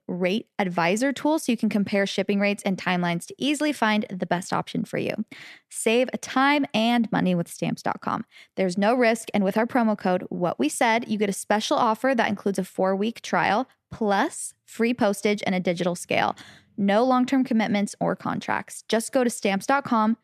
rate advisor tool so you can compare shipping rates and timelines to easily find the best option for you. Save time and money with stamps.com. There's no risk. And with our promo code, what we said, you get a special offer that includes a four week trial plus free postage and a digital scale. No long term commitments or contracts. Just go to stamps.com,